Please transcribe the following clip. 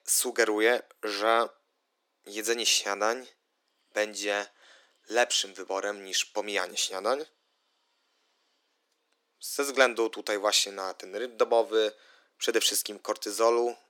sugeruje, że jedzenie śniadań będzie lepszym wyborem niż pomijanie śniadań. Ze względu tutaj właśnie na ten ryb dobowy, przede wszystkim kortyzolu,